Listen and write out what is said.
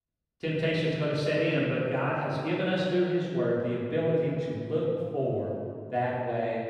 temptation's going to set in, but God has given us through His Word the ability to look for that way